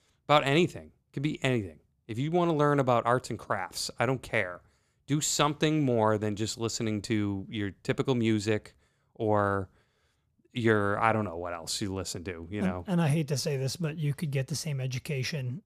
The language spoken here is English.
about anything. It could be anything. If you want to learn about arts and crafts, I don't care. Do Something more than just listening to your typical music or your, I don't know what else you listen to, you know. And, and I hate to say this, but you could get the same education